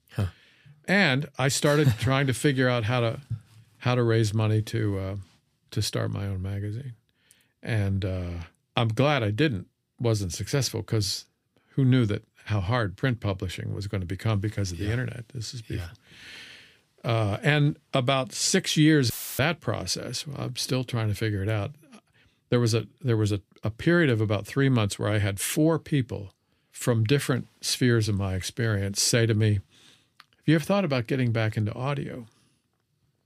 huh. and I started trying to figure out how to how to raise money to uh, to start my own magazine, and uh, I'm glad I didn't wasn't successful because who knew that how hard print publishing was going to become because of yeah. the internet. This is beautiful. Yeah. Uh, and about six years that process, well, I'm still trying to figure it out. There was a there was a a period of about three months where I had four people, from different spheres of my experience, say to me, "Have you ever thought about getting back into audio?"